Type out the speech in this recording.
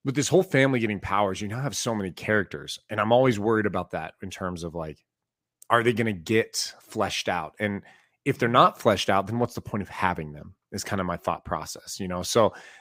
with this whole family getting powers, you now have so many characters, and I'm always worried about that in terms of like are they gonna get fleshed out and if they're not fleshed out then what's the point of having them is kind of my thought process you know so